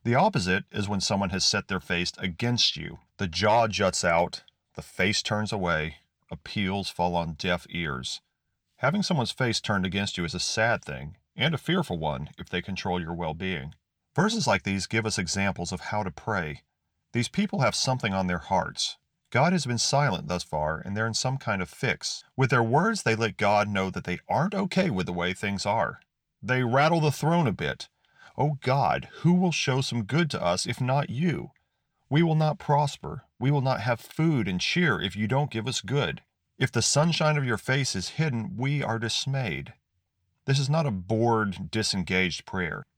The opposite is when someone has set their face against you. The jaw juts out, the face turns away, appeals fall on deaf ears. Having someone's face turned against you is a sad thing and a fearful one if they control your well being. Verses like these give us examples of how to pray. These people have something on their hearts. God has been silent thus far and they're in some kind of fix. With their words, they let God know that they aren't okay with the way things are. They rattle the throne a bit. Oh god who will show some good to us if not you we will not prosper we will not have food and cheer if you don't give us good if the sunshine of your face is hidden we are dismayed this is not a bored disengaged prayer